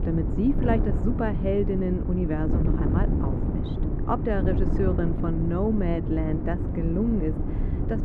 damit sie vielleicht das Superheldinnen-Universum noch einmal aufmischt. Ob der Regisseurin von Nomadland das gelungen ist, das